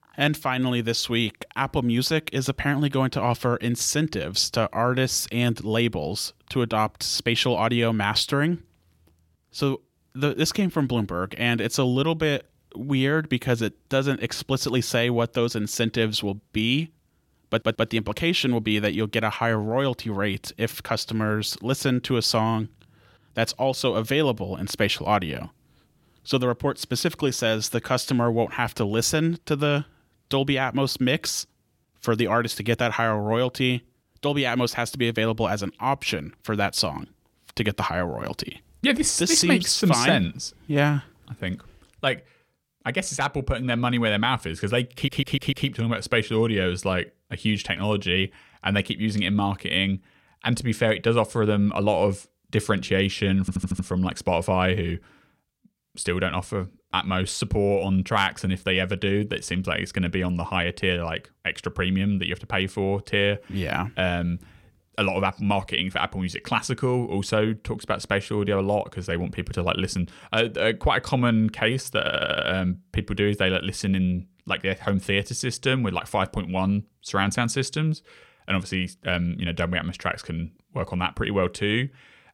And finally, this week, Apple Music is apparently going to offer incentives to artists and labels to adopt spatial audio mastering. So, the, this came from Bloomberg, and it's a little bit weird because it doesn't explicitly say what those incentives will be. But the implication will be that you'll get a higher royalty rate if customers listen to a song that's also available in Spatial Audio. So the report specifically says the customer won't have to listen to the Dolby Atmos mix for the artist to get that higher royalty. Dolby Atmos has to be available as an option for that song to get the higher royalty. Yeah, this, this, this seems makes some fine. sense. Yeah, I think. Like, I guess it's Apple putting their money where their mouth is because they keep talking about Spatial Audio as like, a huge technology, and they keep using it in marketing. And to be fair, it does offer them a lot of differentiation from like Spotify, who still don't offer at most support on tracks. And if they ever do, that seems like it's going to be on the higher tier, like extra premium that you have to pay for tier. Yeah, um a lot of apple marketing for Apple Music classical also talks about spatial audio a lot because they want people to like listen. Uh, uh, quite a common case that um people do is they like listen in. Like their home theater system with like 5.1 surround sound systems, and obviously um, you know Dolby Atmos tracks can work on that pretty well too.